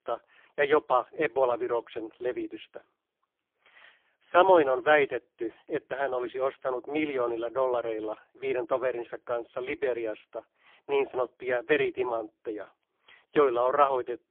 ja jopa Ebola-viroksen levitystä. Samoin on väitetty, että hän olisi ostanut miljoonilla dollareilla viiden toverinsa kanssa Liberiasta niin sanottuja veritimantteja, joilla on